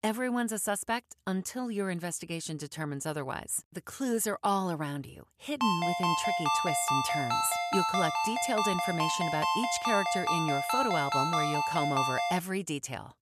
Everyone's a suspect until your investigation determines otherwise. The clues are all around you, hidden within tricky twists and turns. You'll collect detailed information about each character in your photo album where you'll comb over every detail.